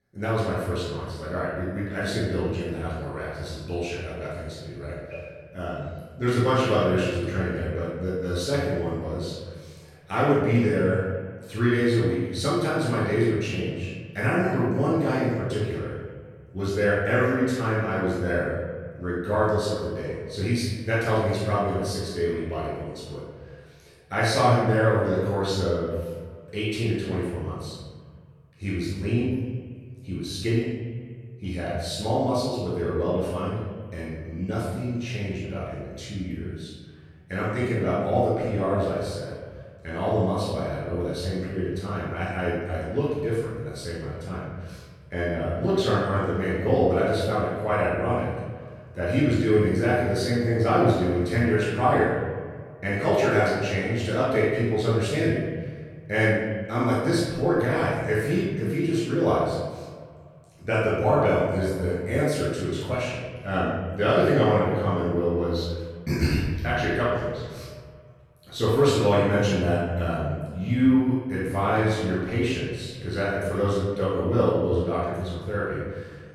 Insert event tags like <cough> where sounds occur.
and that was my first annoyance it's like all right we, we, i just need to build a gym that has more racks this is bullshit i've got things to do right um, there's a bunch of other issues with training there, but the, the second one was I would be there three days a week. Sometimes my days would change. And I remember one guy in particular was there every time I was there, regardless of the day. So he's that tells me he's probably on a six day a week bodybuilding split. I saw him there over the course of 18 to 24 months. He was lean, he was skinny, he had small muscles, but they were well defined. And nothing changed about him in two years. And I'm thinking about all the PRs I set and all the muscle I added over that same period of time. I, I, I look different in that same amount of time. And uh, looks aren't, aren't the main goal, but I just found it quite ironic that he was doing exactly the same things I was doing 10 years prior. And culture hasn't changed to update people's understanding. And I'm like, this poor guy, if he if he just realized, that the barbell is the answer to his question um the other thing i wanted to comment will was <clears throat> actually a couple things so first of all you mentioned that um, you advise your patients because for those that don't know will will's a doctor of physical therapy